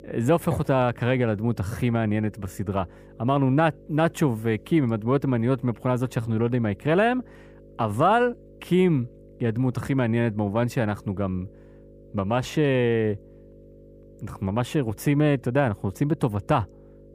זה הופך אותה כרגע לדמות הכי מעניינת בסדרה. אמרנו נאצ'ו וקים, הם הדמויות המניות מבחינה הזאת שאנחנו לא יודעים מה יקרה להם, אבל קים היא הדמות הכי מעניינת, במובן שאנחנו גם ממש, אנחנו ממש רוצים, אתה יודע, אנחנו רוצים בטובתה.